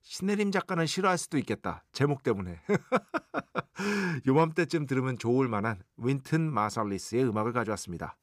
신혜림 작가는 싫어할 수도 있겠다 제목 때문에 요맘때쯤 들으면 좋을 만한 윈튼 마살리스의 음악을 가져왔습니다